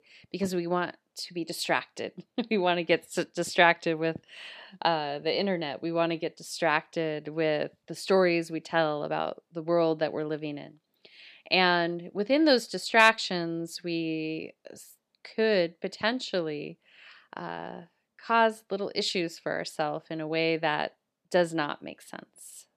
because we want to be distracted. We want to get distracted with uh, the internet. We want to get distracted with the stories we tell about the world that we're living in. And within those distractions, we could potentially. Uh, Cause little issues for ourselves in a way that does not make sense.